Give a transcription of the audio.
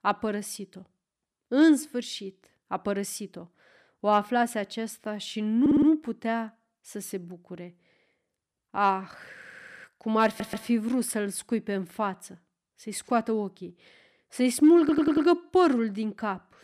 a părăsit-o. În sfârșit a părăsit-o. O aflase acesta și nu putea să se bucure. Ah, cum ar fi vrut să-l scui pe în față, să-i scoată ochii, să-i smulgă părul din cap,